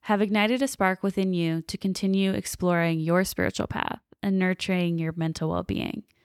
have ignited a spark within you to continue exploring your spiritual path and nurturing your mental well-being.